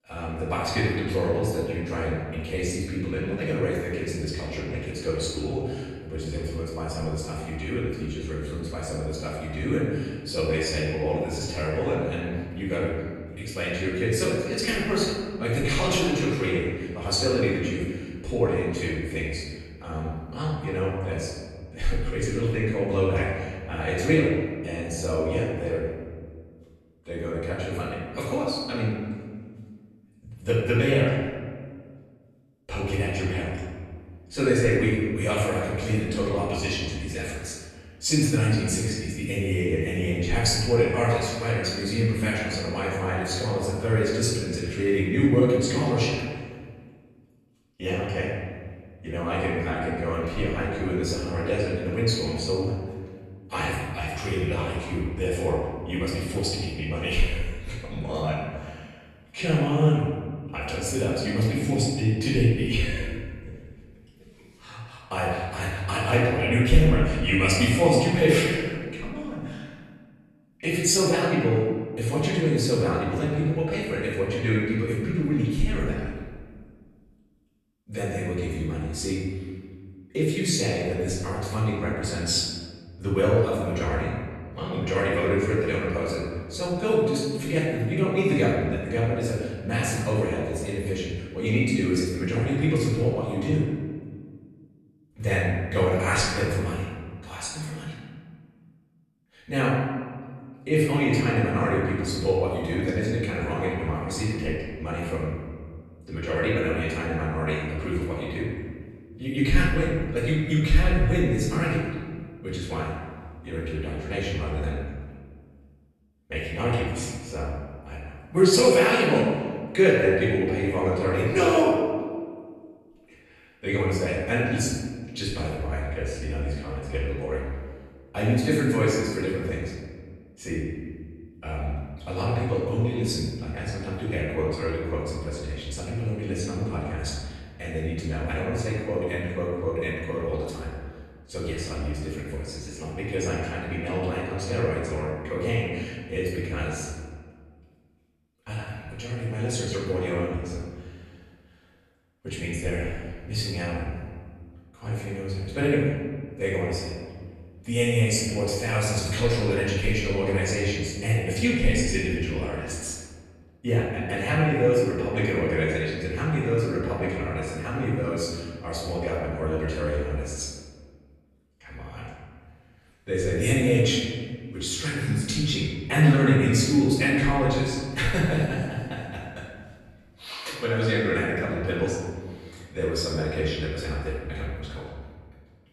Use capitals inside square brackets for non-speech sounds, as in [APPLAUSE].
the basket of deplorables that you try and encase these people in, well, they got to raise their kids in this culture, and their kids go to school, which is influenced by some of the stuff you do, and the teachers are influenced by some of the stuff you do. And so they say, well, all of this is terrible, and, and you got to, explain to your kids so it's it's kind of personal. like the culture that you're creating, the hostility that you've poured into things. Um, well, you know there's the crazy little thing called blowback. Uh, it's real and so yeah, they're they're going to cut your funding. Of course. I mean the the bear poke it at your barrel. So they say we we offer our complete and total opposition to these efforts since the 1960s the nea and neh have supported artists writers museum professionals and a wide variety of scholars of various disciplines in creating new work and scholarship yeah okay you know i can i can go and pee a haiku in the sahara desert in a windstorm so what i have i have created a haiku therefore you must be forced to give me money [LAUGHS] come on come on i've done sit-ups you must be forced de- to date me [LAUGHS] I I I bought a new camera. You must be forced to pay for it. [LAUGHS] Come on. If it's so valuable, if what you're doing is so valuable, then people will pay for it. If what you're doing, people if people really care about it, then they will give you money. See, if you say that this arts funding represents the will of the majority, well, the majority voted for it, they don't oppose it. So go just forget the you don't need the government then. The government is a massive overhead that's inefficient. What you need to do is if the majority of people support what you do. Then go and ask them for money. Go ask them for money. Now, if only a tiny minority of people support what you do, then isn't it kind of wrong in a democracy to take money from the majority when only a tiny minority approve of what you do? You, you can't win. Like, you, you can't win this argument, which is why you're into indoctrination rather than making arguments. So, I don't know. We're so valuable. Good. Then people will pay you voluntarily. No. They go on to say, and listen just by the by because you know these comments get a little boring i use different voices for different things see um, a lot of people only listen like i sometimes do air quotes or i do quotes in presentations some people only listen on the podcast and they need to know i don't want to say quote end quote quote end quote all the time so yes i'll use different voices it's not because i'm trying to be mel blank on steroids or cocaine it's because a majority of my listeners are audio only so which means they're missing out on Quite a few nose hairs. But anyway, they go on to say. The NEA supports thousands of cultural and educational organizations, and in a few cases, individual artists. Yeah, and, and how many of those are Republican organizations, and how many of those are Republican artists, and how many of those are small government or libertarian artists? Come on. They say the NEH, which strengthens teaching and learning in schools and colleges. [LAUGHS] when I was younger and I had a couple of pimples. There was some medication that was out there. I can't remember what it was called,